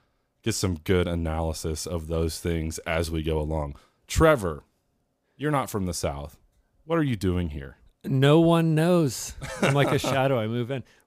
get some good analysis of those things as we go along. Trevor, you're not from the south. What are you doing here? No one knows. I'm like a shadow. I move in.